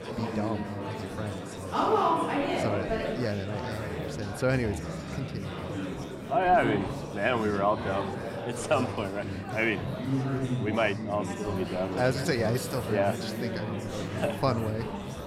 be dumb with your friends like so oh, yeah. yeah man I, I hear what you're saying so anyways Continue on. Oh yeah, I mean, man, we were all dumb at some point, right? I mean, we might all still be dumb. I was gonna say, yeah, I still very yeah. much think I am, but in a fun way.